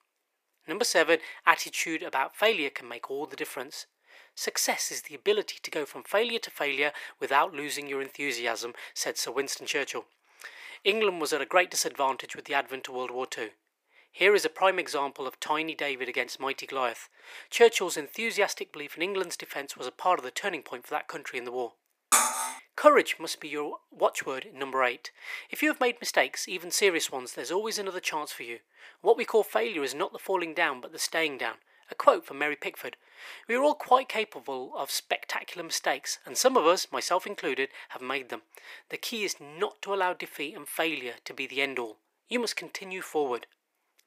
Number 7, attitude about failure can make all the difference. "Success is the ability to go from failure to failure without losing your enthusiasm," said Sir Winston Churchill. England was at a great disadvantage with the advent of World War II. Here is a prime example of tiny David against mighty Goliath. Churchill's enthusiastic belief in England's defense was a part of the turning point for that country in the war. Courage must be your watchword in number 8. If you've made mistakes, even serious ones, there's always another chance for you. What we call failure is not the falling down but the staying down. A quote from Mary Pickford. We are all quite capable of spectacular mistakes, and some of us, myself included, have made them. The key is not to allow defeat and failure to be the end all. You must continue forward.